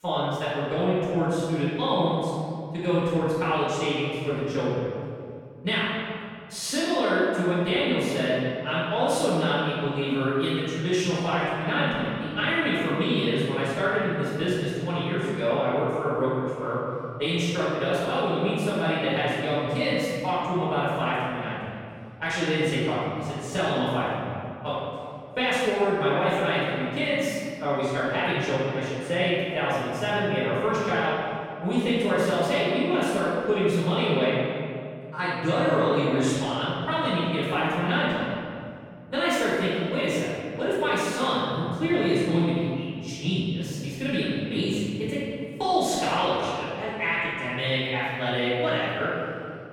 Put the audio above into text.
that were going towards student loans to go towards college savings for the children now similar to what daniel said i'm also not a believer in the traditional 529 plan the irony for me is when i started in this business 20 years ago i worked for a brokerage firm they instructed us well when you meet somebody that has young kids talk to them about a 529 plan actually they didn't say talk to them they said sell them a 529 plan okay fast forward my wife and i have three kids or we start having children i should say 2007 we have our first child and we think to ourselves, hey, we want to start putting some money away. I gutturally respond, probably need to get a 529 plan. Then I start thinking, wait a second, what if my son, who clearly is going to be a genius and he's gonna be amazing, gets a full scholarship, has academic, athletic, whatever.